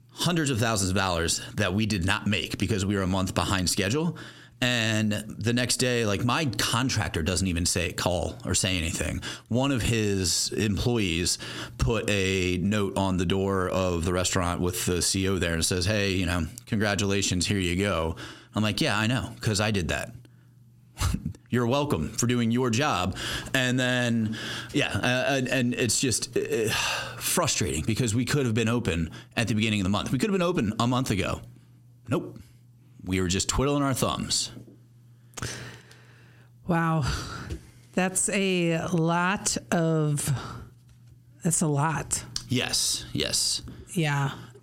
Hundreds of thousands of dollars that we did not make because we were a month behind schedule. And the next day, like my contractor doesn't even say call or say anything. One of his employees put a note on the door of the restaurant with the CEO there and says, Hey, you know, congratulations, here you go. I'm like, Yeah, I know, because I did that. You're welcome for doing your job. And then, yeah, and it's just frustrating because we could have been open. At the beginning of the month, we could have been open a month ago. Nope. We were just twiddling our thumbs. Wow. That's a lot of, that's a lot. Yes. Yes. Yeah.